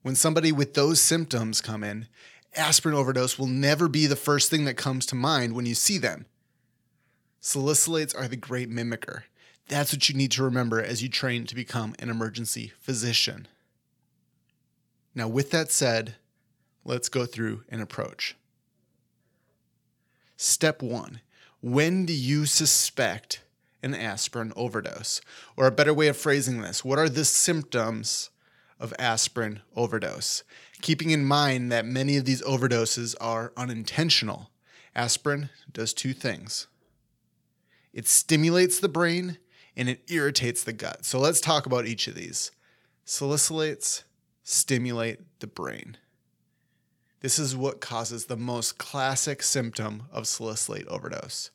When somebody with those symptoms come in, aspirin overdose will never be the first thing that comes to mind when you see them. Salicylates are the great mimicker. That's what you need to remember as you train to become an emergency physician. Now, with that said, let's go through an approach. Step 1: When do you suspect an aspirin overdose? Or a better way of phrasing this, what are the symptoms of aspirin overdose? Keeping in mind that many of these overdoses are unintentional, aspirin does two things it stimulates the brain and it irritates the gut. So let's talk about each of these. Salicylates stimulate the brain. This is what causes the most classic symptom of salicylate overdose